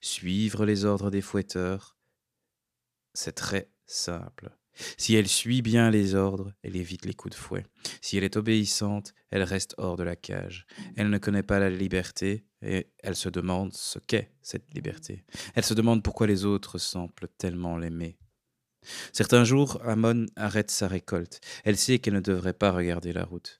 suivre les ordres des fouetteurs, c'est très simple. Si elle suit bien les ordres, elle évite les coups de fouet. Si elle est obéissante, elle reste hors de la cage. Elle ne connaît pas la liberté et elle se demande ce qu'est cette liberté. Elle se demande pourquoi les autres semblent tellement l'aimer. Certains jours, Amon arrête sa récolte. Elle sait qu'elle ne devrait pas regarder la route.